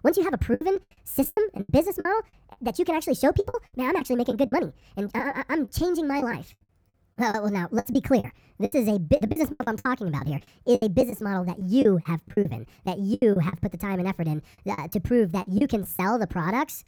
once you have a proven system and a business model that you can actually show people, man, I'm actually making good money and I, I, I'm changing my life. Well, well, now let's be clear: this is a bi- the business model I'm talking about here is a business model that you have proven that you have put the time and effort in uh, to prove that you can sell the products,